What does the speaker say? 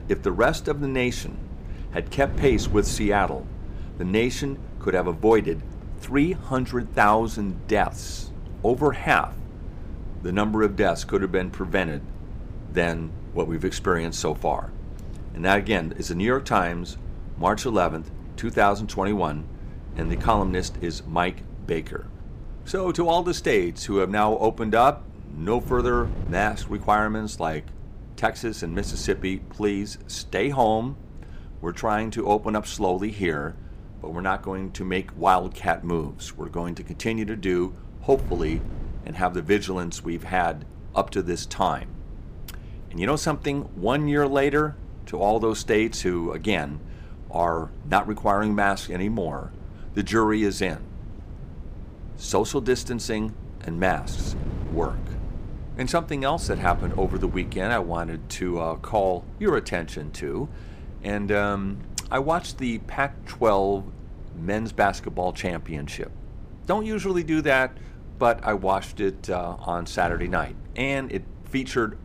if the rest of the nation had kept pace with seattle the nation could have avoided 300,000 deaths over half the number of deaths could have been prevented than what we've experienced so far and that again is the new york times march 11th 2021 and the columnist is mike baker so to all the states who have now opened up no further mask requirements like Texas and Mississippi, please stay home. We're trying to open up slowly here, but we're not going to make wildcat moves. We're going to continue to do, hopefully, and have the vigilance we've had up to this time. And you know something, one year later, to all those states who, again, are not requiring masks anymore, the jury is in. Social distancing and masks work. And something else that happened over the weekend, I wanted to uh, call your attention to. And um, I watched the Pac 12 men's basketball championship. Don't usually do that, but I watched it uh, on Saturday night. And it featured